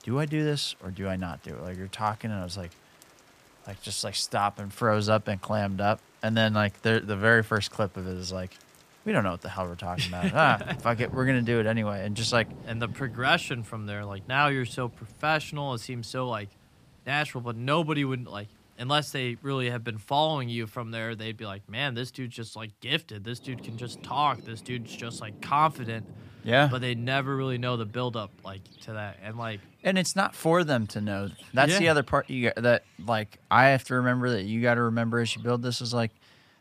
do I do this or do I not do it? Like you're talking, and I was like, like just like stop and froze up and clammed up. And then, like, the, the very first clip of it is like, we don't know what the hell we're talking about. ah, fuck it, we're gonna do it anyway. And just like, and the progression from there, like, now you're so professional. It seems so like natural, but nobody would, like, unless they really have been following you from there, they'd be like, man, this dude's just like gifted. This dude can just talk. This dude's just like confident. Yeah. But they never really know the buildup, like, to that. And like, and it's not for them to know that's yeah. the other part you got, that like i have to remember that you got to remember as you build this is like